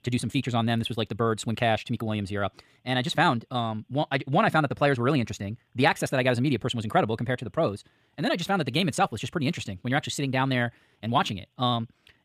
to do some features on them. This was like the Bird, Swin Cash, Tamika Williams era. And I just found um, one, I, one, I found that the players were really interesting. The access that I got as a media person was incredible compared to the pros. And then I just found that the game itself was just pretty interesting when you're actually sitting down there and watching it. Um,